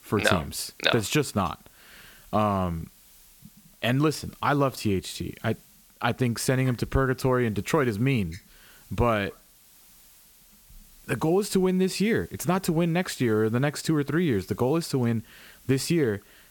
for no, teams. It's no. just not. Um, and listen, I love THT. I, I think sending him to purgatory in Detroit is mean. But the goal is to win this year. It's not to win next year or the next two or three years. The goal is to win this year.